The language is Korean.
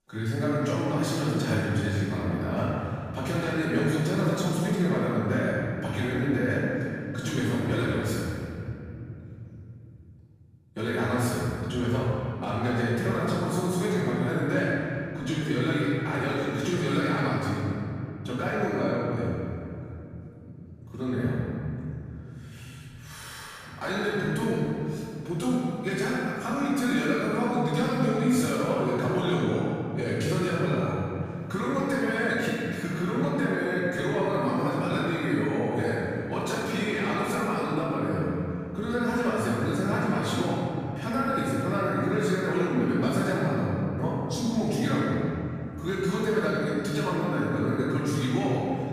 그렇게 생각을 좀 하시면서 잘좀 지내시기 바랍니다. 박현자 님, 명수 형 태어나서 처음 소개팅을 받았는데, 받기로 했는데, 그쪽에서 연락이 왔어요. 연락이 안 왔어요. 그쪽에서, 아, 그러니까 이제 태어나서 처음으로 소, 소개팅을 받기로 했는데, 그쪽에서 연락이, 아, 여지, 그쪽에서 연락이 안 와, 지금. 저 까인 건가요? 예. 그러네요. 아니, 근데 보통, 보통, 한 하루 이틀 연락하기로 하고 늦게 하는 경우도 있어요. 예, 간 보려고. 예, 기선제압 하려고. 그런 것 때문에, 기, 그, 그런 것 때문에 괴로워하거나 맘상하지 말란 얘기예요 예. 어차피 안올 사람은 안 온단 말이에요. 그런 생각 하지 마세요. 그런 생각 하지 마시고, 편안하게 있어 편안하게. 그런 시간에 얼굴 마사지 한번 받아 어? 숨구멍 죽이라고. 그게, 그것 때문에 나중에 퇴짜 막는다니까 그러니까 그걸 죽이고